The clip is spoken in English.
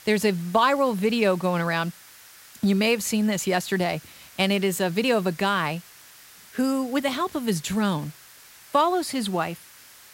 there's a viral video going around you may have seen this yesterday and it is a video of a guy who with the help of his drone follows his wife